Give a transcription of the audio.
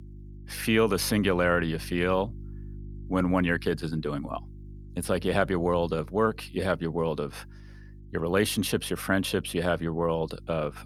feel the singularity you feel when one of your kids isn't doing well. It's like you have your world of work, you have your world of your relationships, your friendships, you have your world of,